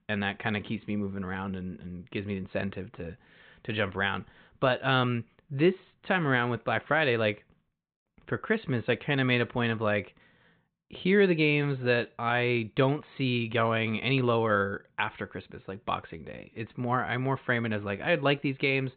and that kind of keeps me moving around and, and gives me the incentive to, to jump around. But um this time around with Black Friday, like. For Christmas, I kind of made a point of like, here are the games that I don't see going any lower after Christmas, like Boxing Day. It's more I more frame it as like I like these games.